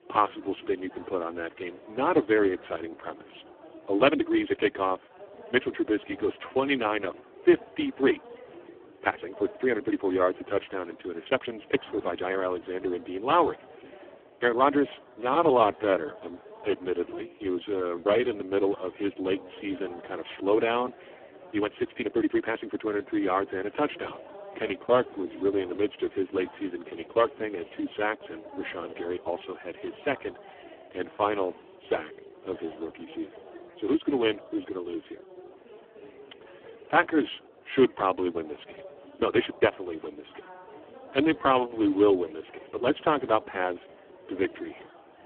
possible spin you can put on that game. Not a very exciting premise. 11 degrees at kickoff. Mitchell Trubisky goes 29 of 53 passing for 334 yards, a touchdown, and two interceptions. Picks were by Jair Alexander and Dean Lowry. Aaron Rodgers, not a lot better, admittedly. He was uh, right in the middle of his late season kind of slowdown. He went 16 of 33 passing for 203 yards and a touchdown. Kenny Clark was really in the midst of his late season Kenny Clark thing, had two sacks, and Rashawn Gary also had his second and final sack of his rookie season. So, who's going to win? Who's going to lose here? Packers should probably win this game. No, they should definitely win this game. And they probably will win this game. But let's talk about paths to victory here.